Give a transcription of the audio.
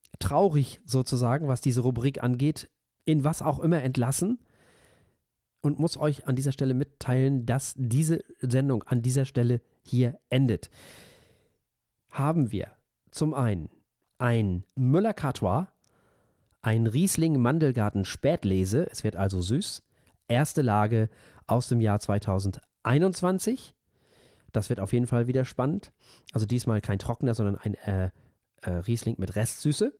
traurig sozusagen, was diese Rubrik angeht, in was auch immer entlassen. Und muss euch an dieser Stelle mitteilen, dass diese Sendung an dieser Stelle hier endet. Haben wir. Zum einen ein Müller cartois ein Riesling Mandelgarten Spätlese. Es wird also süß. Erste Lage aus dem Jahr 2021. Das wird auf jeden Fall wieder spannend. Also diesmal kein Trockener, sondern ein äh, äh, Riesling mit Restsüße.